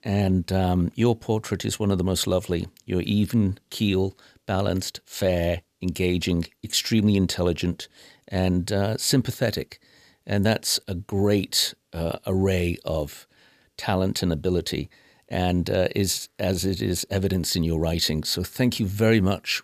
And um, your portrait is one of the most lovely. You're even, keel, balanced, fair, engaging, extremely intelligent and uh, sympathetic. And that's a great uh, array of talent and ability and uh, is as it is evidenced in your writing. So thank you very much